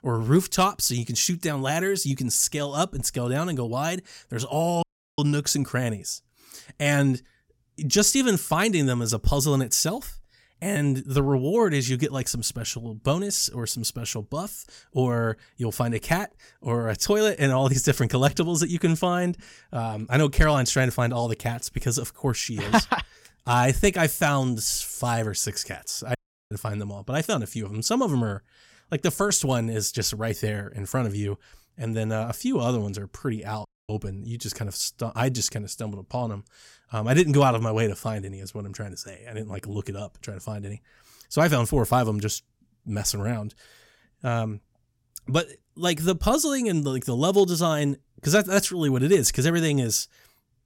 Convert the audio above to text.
or rooftops so you can shoot down ladders you can scale up and scale down and go wide there's all little nooks and crannies and just even finding them is a puzzle in itself and the reward is you get like some special bonus or some special buff or you'll find a cat or a toilet and all these different collectibles that you can find um, i know caroline's trying to find all the cats because of course she is I think I found five or six cats. I try to find them all, but I found a few of them. Some of them are, like, the first one is just right there in front of you. And then uh, a few other ones are pretty out open. You just kind of, stu- I just kind of stumbled upon them. Um, I didn't go out of my way to find any is what I'm trying to say. I didn't, like, look it up and try to find any. So I found four or five of them just messing around. Um, but, like, the puzzling and, like, the level design, because that, that's really what it is, because everything is...